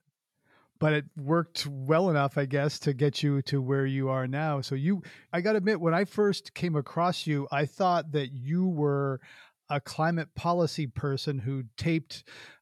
but it worked well enough i guess to get you to where you are now so you i got to admit when i first came across you i thought that you were a climate policy person who taped